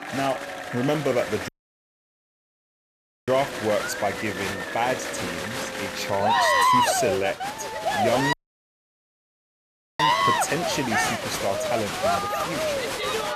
Now remember that the draft works by giving bad teams a chance to select young potentially superstar talent in the future.